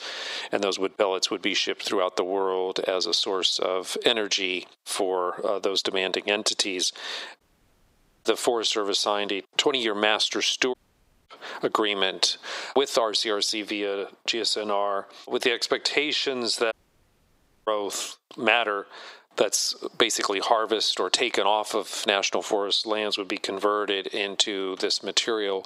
And those wood pellets would be shipped throughout the world as a source of energy for uh, those demanding entities. the Forest Service signed a twenty-year master stewardship agreement with RCRC via GSNR, with the expectations that low-growth matter that's basically harvested or taken off of national forest lands would be converted into this material.